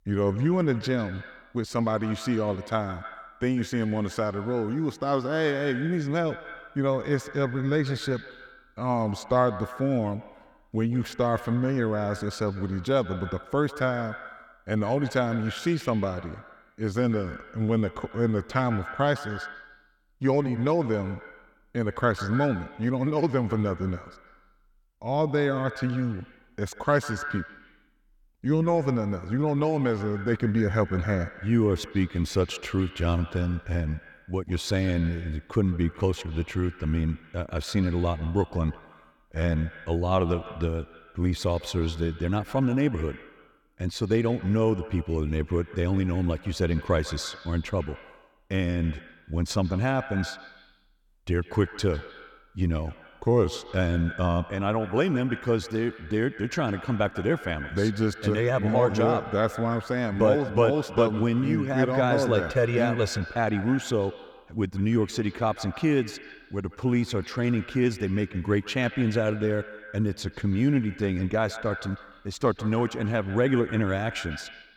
You know, if you're in the gym with somebody you see all the time, then you see them on the side of the road, you will start saying, Hey, hey, you need some help. You know, it's a relationship Um, start to form when you start familiarize yourself with each other. But the first time, and the only time you see somebody is in the and when the in the in time of crisis, you only know them in a the crisis moment. You don't know them for nothing else. All they are to you is crisis people. You don't know them for nothing else. You don't know them as a, they can be a helping hand. You are speaking such truth, Jonathan. And what you're saying, is it couldn't be closer to the truth. I mean, I've seen it a lot in Brooklyn, and a lot of the, the police officers, they're not from the neighborhood. And so they don't know the people in the neighborhood. They only know them, like you said, in crisis or in trouble. And when something happens, they're quick to, you know. Of course. And um, and I don't blame them because they're they're they're trying to come back to their families. They just and to, they have well, a hard yeah, job. That's what I'm saying most most. But, most but them, when you, you have guys like that. Teddy yeah. Atlas and Patty Russo with the New York City cops and kids, where the police are training kids, they're making great champions out of there. And it's a community thing. And guys start to. They start to know each and have regular interactions.